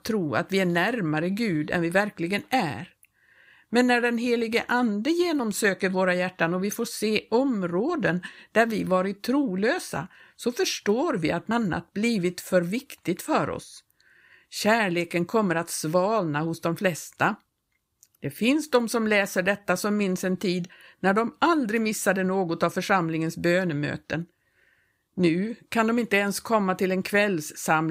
tro att vi är närmare Gud än vi verkligen är. Men när den helige Ande genomsöker våra hjärtan och vi får se områden där vi varit trolösa, så förstår vi att något annat blivit för viktigt för oss. Kärleken kommer att svalna hos de flesta. Det finns de som läser detta som minns en tid när de aldrig missade något av församlingens bönemöten. Nu kan de inte ens komma till en